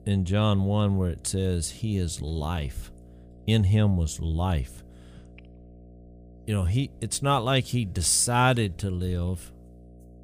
in John 1 where it says he is life in him was life you know he it's not like he decided to live